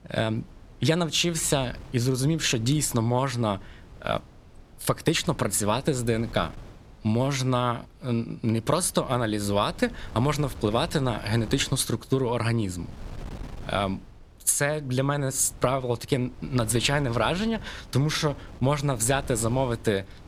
е, я навчився і зрозумів, що дійсно можна е, фактично працювати з ДНК. Можна не просто аналізувати, а можна впливати на генетичну структуру організму. Це для мене справило таке надзвичайне враження, тому що можна взяти замовити